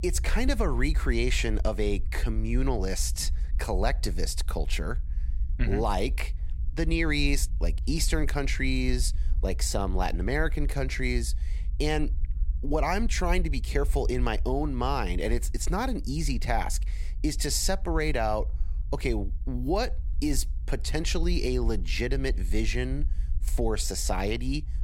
it's kind of a recreation of a communalist collectivist culture mm-hmm. like the near east like eastern countries like some latin american countries and what i'm trying to be careful in my own mind and it's it's not an easy task is to separate out okay what is potentially a legitimate vision for society